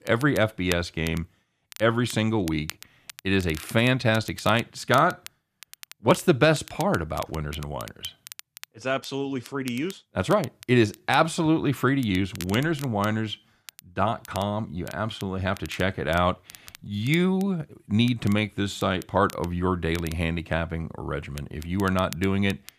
every FBS game every single week. It is a fantastic site. Scott, what's the best part about Winners and Winers? It's absolutely free to use. That's right. It is absolutely free to use. WinnersandWiners.com. You absolutely have to check it out. You need to make this site part of your daily handicapping regimen. If you are not doing it,